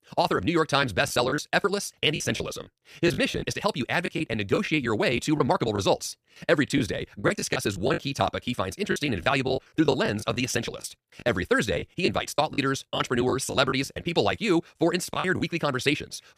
author of New York Times Bestsellers, Effortless and Essentialism. His mission is to help you advocate and negotiate your way to remarkable results every tuesday greg discusses one key topic he finds interesting and valuable through the lens of the essentialist every thursday he invites thought leaders entrepreneurs celebrities and people like you for inspired weekly conversations